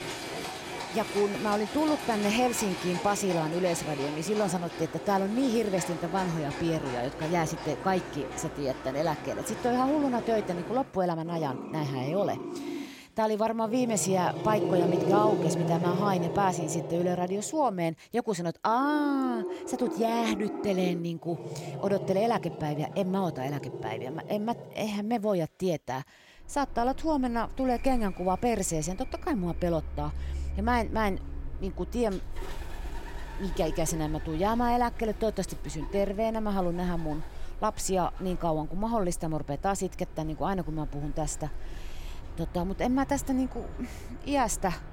Ja kun mä olin tullut tänne Helsinkiin Pasilaan yleisradioon, niin silloin sanottiin, että täällä on niin hirveästi vanhoja pieruja, jotka jää sitten kaikki sä tiedät tän eläkkeelle. Sitten on ihan hulluna töitä niin loppuelämän ajan. Näinhän ei ole tämä oli varmaan viimeisiä paikkoja, mitkä aukesi, mitä mä hain ja pääsin sitten Yle Radio Suomeen. Joku sanoi, että aa, sä tulet jäähdytteleen, niin kuin odottele eläkepäiviä. En mä ota eläkepäiviä. Mä, en mä, eihän me voida tietää. Saattaa olla, että huomenna tulee kengänkuva perseeseen. Totta kai mua pelottaa. Ja mä en, mä en niin kuin tiedä, mikä ikäisenä mä tuun jäämään eläkkeelle. Toivottavasti pysyn terveenä. Mä haluan nähdä mun lapsia niin kauan kuin mahdollista. Mä rupeaa niin aina kun mä puhun tästä. Totta, mutta en mä tästä niinku iästä.